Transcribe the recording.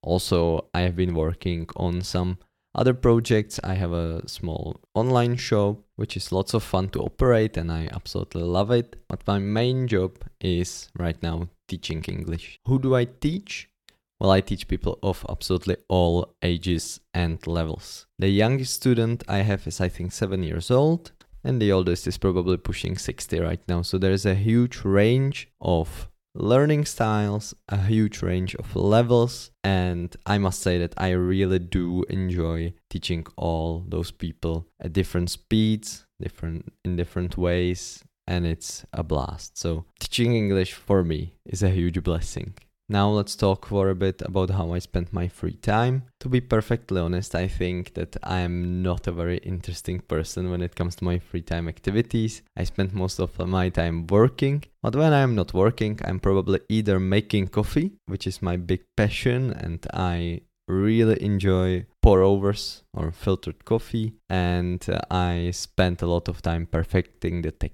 also i have been working on some other projects, I have a small online shop which is lots of fun to operate and I absolutely love it. But my main job is right now teaching English. Who do I teach? Well, I teach people of absolutely all ages and levels. The youngest student I have is I think seven years old and the oldest is probably pushing 60 right now. So there is a huge range of. Learning styles, a huge range of levels, and I must say that I really do enjoy teaching all those people at different speeds, different in different ways, and it's a blast. So, teaching English for me is a huge blessing. Now, let's talk for a bit about how I spend my free time. To be perfectly honest, I think that I am not a very interesting person when it comes to my free time activities. I spend most of my time working, but when I am not working, I'm probably either making coffee, which is my big passion, and I really enjoy. Pour overs or filtered coffee, and I spent a lot of time perfecting the